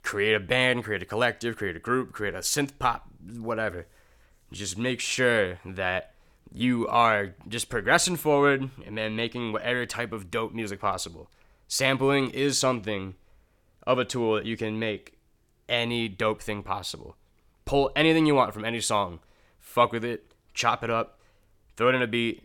create a band, create a collective, create a group, create a synth pop, whatever. Just make sure that you are just progressing forward and then making whatever type of dope music possible. Sampling is something of a tool that you can make any dope thing possible. Pull anything you want from any song, fuck with it, chop it up, throw it in a beat.